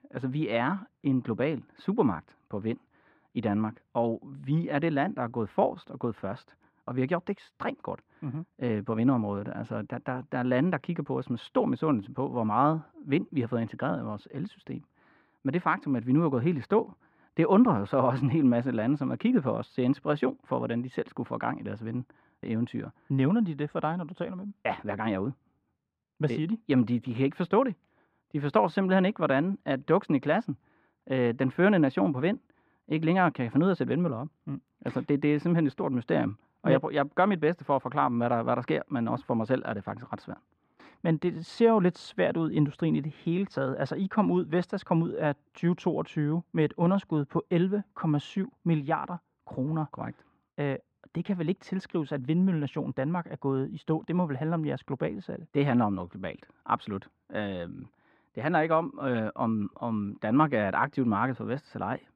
Altså, vi er en global supermagt på vind i Danmark, og vi er det land, der er gået forrest og gået først. Og vi har gjort det ekstremt godt mm-hmm. på vindområdet. Altså, der, der, der er lande, der kigger på os med stor misundelse på, hvor meget vind, vi har fået integreret i vores elsystem. Men det faktum, at vi nu er gået helt i stå, det undrer jo så også en hel masse lande, som har kigget på os, til inspiration for, hvordan de selv skulle få gang i deres vindeventyr. Nævner de det for dig, når du taler med dem? Ja, hver gang jeg er ude. Hvad siger det, de? Jamen, de, de kan ikke forstå det. De forstår simpelthen ikke, hvordan at duksen i klassen, øh, den førende nation på vind, ikke længere kan finde ud af at sætte vindmøller op. Mm. Altså, det, det er simpelthen et stort mysterium. Og ja. jeg, jeg gør mit bedste for at forklare dem, hvad der, hvad der sker, men også for mig selv er det faktisk ret svært. Men det ser jo lidt svært ud, i industrien i det hele taget. Altså, I kom ud, Vestas kom ud af 2022 med et underskud på 11,7 milliarder kroner. Korrekt. Øh, det kan vel ikke tilskrives, at vindmøllenationen Danmark er gået i stå? Det må vel handle om jeres globale salg? Det handler om noget globalt, absolut. Øh, det handler ikke om, øh, om, om Danmark er et aktivt marked for Vestas eller ej.